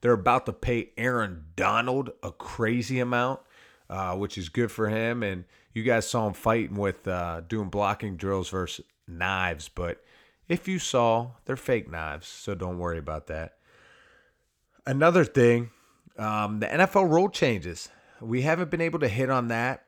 about to pay Aaron Donald a crazy amount, uh, which is good for him. And you guys saw him fighting with uh, doing blocking drills versus knives. But if you saw, they're fake knives. So, don't worry about that. Another thing um, the NFL rule changes. We haven't been able to hit on that.